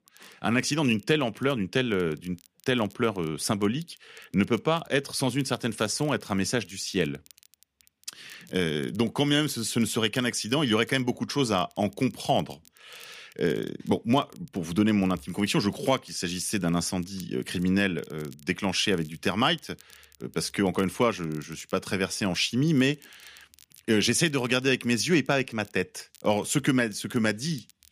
un accident d'une telle ampleur, d'une telle, d'une telle ampleur symbolique, ne peut pas être, sans une certaine façon, être un message du ciel. Euh, donc quand même ce, ce ne serait qu'un accident, il y aurait quand même beaucoup de choses à en comprendre. Euh, bon, moi, pour vous donner mon intime conviction, je crois qu'il s'agissait d'un incendie criminel déclenché avec du thermite, parce que, encore une fois, je ne suis pas très versé en chimie, mais euh, j'essaie de regarder avec mes yeux et pas avec ma tête. Or, ce que m'a, ce que m'a dit...